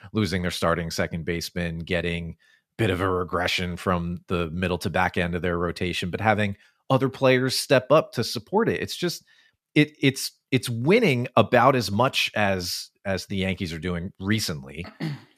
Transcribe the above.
losing their starting second baseman getting a bit of a regression from the middle to back end of their rotation but having other players step up to support it it's just it, it's it's winning about as much as as the yankees are doing recently